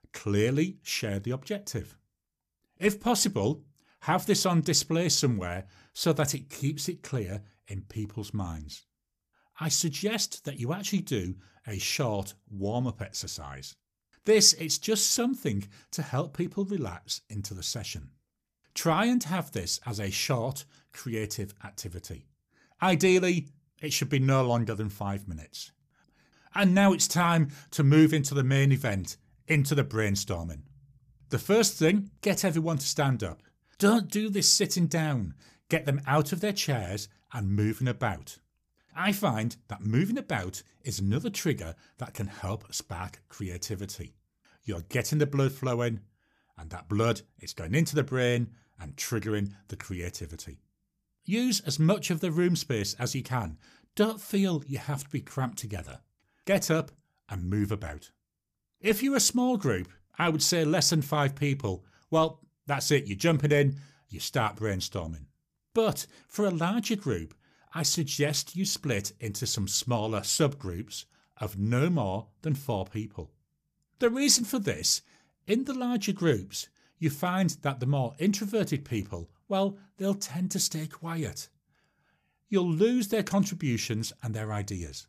Clearly share the objective. If possible, have this on display somewhere so that it keeps it clear in people's minds. I suggest that you actually do a short warm up exercise. This is just something to help people relax into the session. Try and have this as a short, creative activity. Ideally, it should be no longer than five minutes. And now it's time to move into the main event, into the brainstorming. The first thing get everyone to stand up. Don't do this sitting down, get them out of their chairs and moving about. I find that moving about is another trigger that can help spark creativity. You're getting the blood flowing, and that blood is going into the brain and triggering the creativity. Use as much of the room space as you can. Don't feel you have to be cramped together. Get up and move about. If you're a small group, I would say less than five people, well, that's it. You're jumping in, you start brainstorming. But for a larger group, I suggest you split into some smaller subgroups of no more than four people. The reason for this in the larger groups, you find that the more introverted people, well, they'll tend to stay quiet. You'll lose their contributions and their ideas.